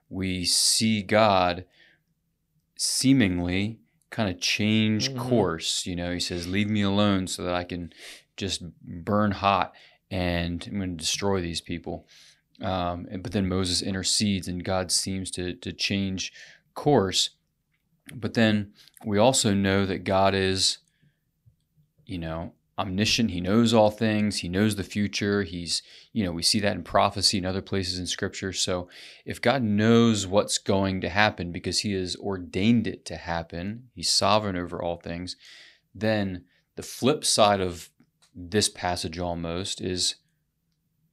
we see God seemingly kind of change mm-hmm. course. You know, he says, Leave me alone so that I can just burn hot and I'm going to destroy these people. Um, and, but then Moses intercedes and God seems to, to change course. But then we also know that God is. You know, omniscient, he knows all things, he knows the future, he's you know, we see that in prophecy and other places in scripture. So if God knows what's going to happen because he has ordained it to happen, he's sovereign over all things, then the flip side of this passage almost is